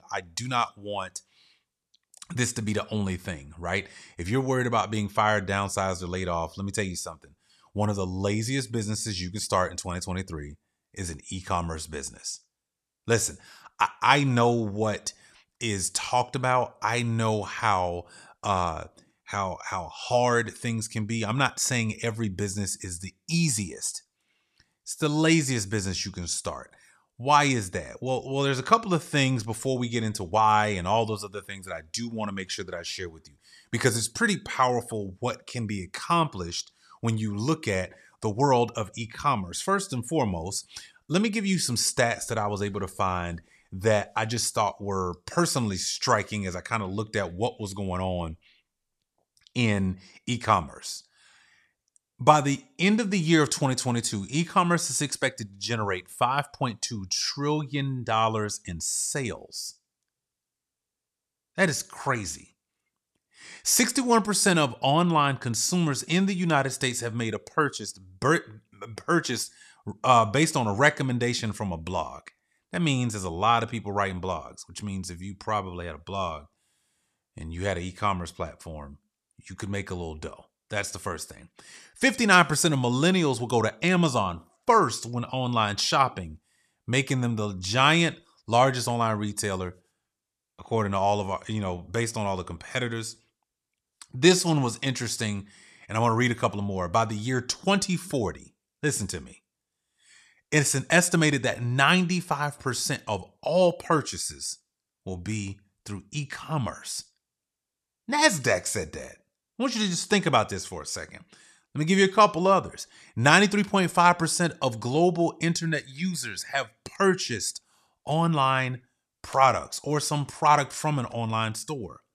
I do not want this to be the only thing, right? If you're worried about being fired, downsized, or laid off, let me tell you something. One of the laziest businesses you can start in 2023 is an e-commerce business. Listen, I know what is talked about. I know how uh, how how hard things can be. I'm not saying every business is the easiest. It's the laziest business you can start. Why is that? Well, well, there's a couple of things before we get into why and all those other things that I do want to make sure that I share with you because it's pretty powerful what can be accomplished when you look at the world of e-commerce. First and foremost. Let me give you some stats that I was able to find that I just thought were personally striking as I kind of looked at what was going on in e-commerce. By the end of the year of 2022, e-commerce is expected to generate 5.2 trillion dollars in sales. That is crazy. 61% of online consumers in the United States have made a purchase bur- purchase uh, based on a recommendation from a blog that means there's a lot of people writing blogs which means if you probably had a blog and you had an e-commerce platform you could make a little dough that's the first thing 59% of millennials will go to amazon first when online shopping making them the giant largest online retailer according to all of our you know based on all the competitors this one was interesting and i want to read a couple of more by the year 2040 listen to me it's an estimated that 95% of all purchases will be through e-commerce. NASDAQ said that. I want you to just think about this for a second. Let me give you a couple others. 93.5% of global internet users have purchased online products or some product from an online store.